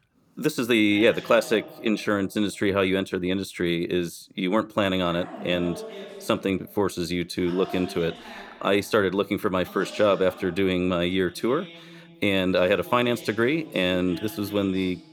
This is the yeah the classic insurance industry. How you enter the industry is you weren't planning on it, and something forces you to look into it. I started looking for my first job after doing my year tour. And I had a finance degree, and this was when the